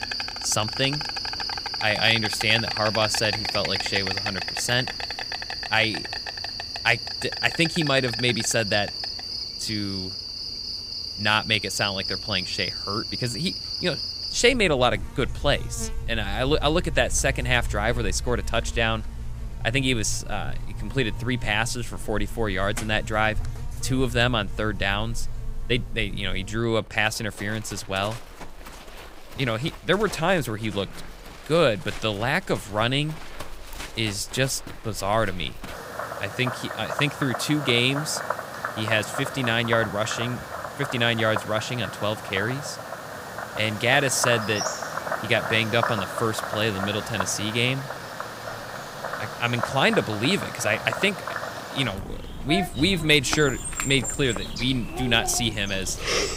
something i, I understand that harbaugh said he felt like Shea was 100% i i, I think he might have maybe said that to not make it sound like they're playing Shea hurt because he you know Shay made a lot of good plays, and I I look, I look at that second half drive where they scored a touchdown. I think he was uh, he completed three passes for forty four yards in that drive, two of them on third downs. They they you know he drew a pass interference as well. You know he there were times where he looked good, but the lack of running is just bizarre to me. I think he, I think through two games, he has fifty nine yard rushing fifty nine yards rushing on twelve carries. And Gaddis said that he got banged up on the first play of the middle Tennessee game. I am inclined to believe it, because I, I think you know, we've we've made sure made clear that we do not see him as